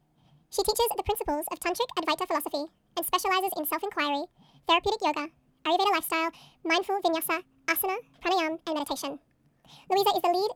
She teaches the principles of tantric Advaita philosophy and specializes in self inquiry, therapeutic yoga, Ayurveda lifestyle, mindful vinyasa. Asana, pranayama, and meditation. Louisa is the lead